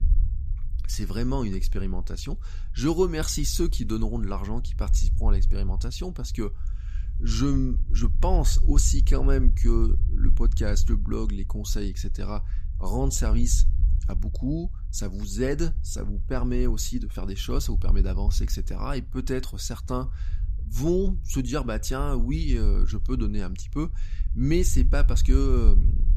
C'est vraiment une expérimentation. Je remercie ceux qui donneront de l'argent, qui participeront à l'expérimentation, parce que je, je pense aussi quand même que le podcast, le blog, les conseils, etc., rendent service à beaucoup, ça vous aide, ça vous permet aussi de faire des choses, ça vous permet d'avancer, etc. Et peut-être certains vont se dire, bah tiens, oui, euh, je peux donner un petit peu, mais c'est pas parce que